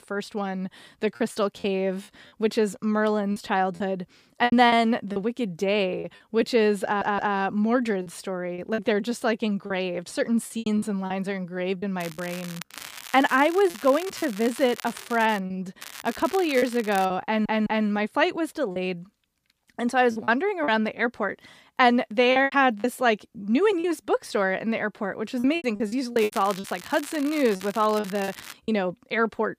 first one, The Crystal Cave, which is Merlin's childhood and then the wicked day which is uh Mordred's story like they're just like engraved certain scenes and lines are engraved in my brain and i was going to visit a friend a couple years ago and my flight was delayed and so i was wandering around the airport and they had this like new and used bookstore in the airport which was amazing because usually it's all just like hudson news with all of the you know airport